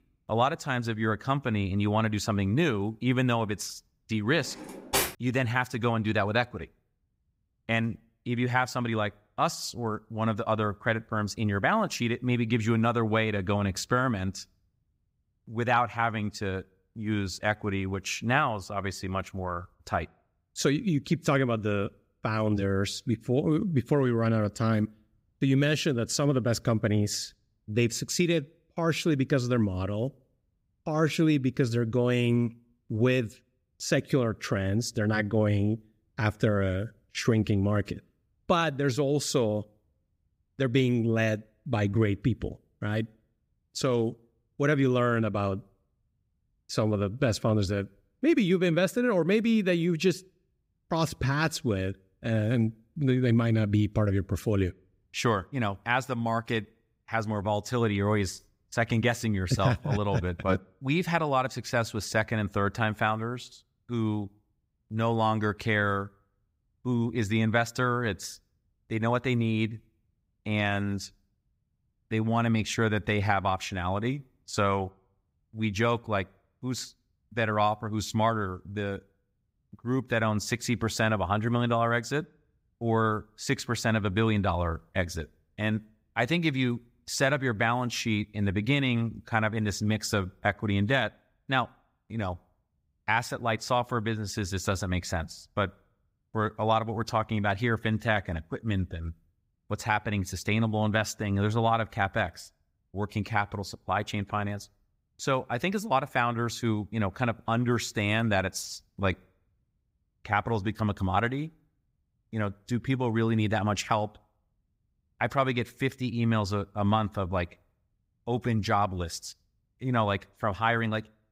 A lot of times if you're a company and you want to do something new, even though if it's de-risk, you then have to go and do that with equity. And if you have somebody like us or one of the other credit firms in your balance sheet, it maybe gives you another way to go and experiment without having to use equity, which now is obviously much more tight. So you keep talking about the founders before, before we run out of time, but you mentioned that some of the best companies, they've succeeded partially because of their model, partially because they're going with secular trends. They're not going after a shrinking market. But there's also, they're being led by great people, right? So, what have you learned about some of the best founders that maybe you've invested in, or maybe that you've just crossed paths with, and they might not be part of your portfolio? Sure. You know, as the market has more volatility, you're always second guessing yourself a little bit. But we've had a lot of success with second and third time founders who no longer care. Who is the investor? It's they know what they need and they want to make sure that they have optionality. So we joke like, who's better off or who's smarter? The group that owns 60% of a hundred million dollar exit or 6% of a billion dollar exit. And I think if you set up your balance sheet in the beginning, kind of in this mix of equity and debt, now, you know, asset light software businesses, this doesn't make sense, but. For a lot of what we're talking about here, fintech and equipment, and what's happening, sustainable investing. There's a lot of capex, working capital, supply chain finance. So I think there's a lot of founders who you know kind of understand that it's like capital has become a commodity. You know, do people really need that much help? I probably get 50 emails a, a month of like open job lists. You know, like from hiring. Like